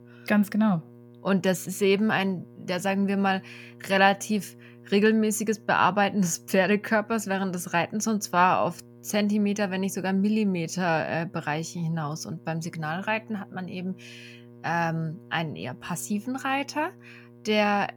Ganz genau. Und das ist eben ein, ja sagen wir mal, relativ regelmäßiges Bearbeiten des Pferdekörpers während des Reitens und zwar auf Zentimeter, wenn nicht sogar Millimeter äh, Bereiche hinaus. Und beim Signalreiten hat man eben ähm, einen eher passiven Reiter, der